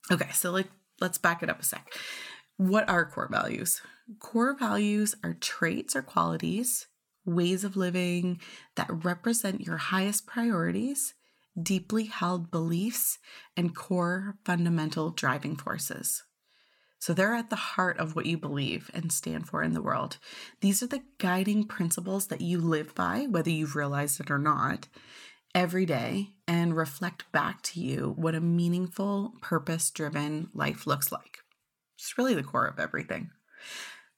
okay so like let's back it up a sec what are core values core values are traits or qualities Ways of living that represent your highest priorities, deeply held beliefs, and core fundamental driving forces. So they're at the heart of what you believe and stand for in the world. These are the guiding principles that you live by, whether you've realized it or not, every day and reflect back to you what a meaningful, purpose driven life looks like. It's really the core of everything.